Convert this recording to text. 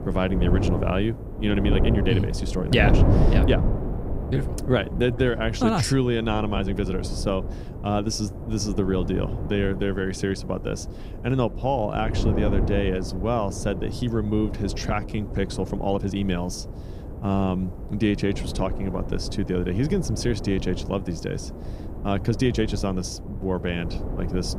providing the original value you know what i mean like in your database mm-hmm. you store it in the yeah. hash yeah yeah beautiful right they're, they're actually oh, nice. truly anonymizing visitors so uh, this is this is the real deal. They are they're very serious about this. And I know, Paul actually the other day as well said that he removed his tracking pixel from all of his emails. Um, DHH was talking about this too the other day. He's getting some serious DHH love these days because uh, DHH is on this war band like this.